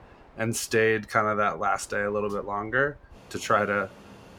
and stayed kind of that last day a little bit longer to try to